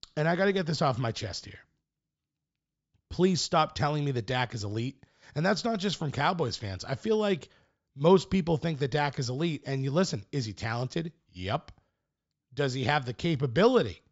and I gotta get this off my chest here. Please stop telling me that Dak is elite. And that's not just from Cowboys fans. I feel like most people think that Dak is elite. And you listen, is he talented? Yep. Does he have the capability